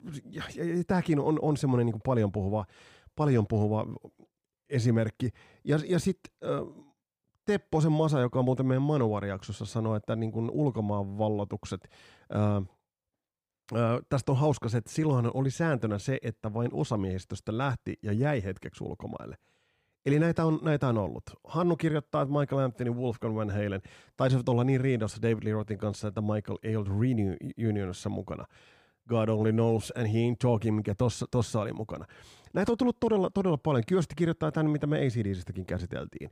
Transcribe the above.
Äh, tämäkin on, on semmoinen niin paljon, paljon puhuva, esimerkki. Ja, ja sitten... Äh, Teppo masa, joka on muuten meidän manuvar sanoi, että niin kuin ulkomaan vallotukset, äh, äh, tästä on hauska se, että silloin oli sääntönä se, että vain osa miehistöstä lähti ja jäi hetkeksi ulkomaille. Eli näitä on, näitä on ollut. Hannu kirjoittaa, että Michael Anthony Wolfgang Van Halen taisivat olla niin riidossa David Lee kanssa, että Michael ei ollut Renew Unionissa mukana. God only knows and he ain't talking, mikä tossa, tossa oli mukana. Näitä on tullut todella, todella paljon. Kyösti kirjoittaa tämän, mitä me ei käsiteltiin.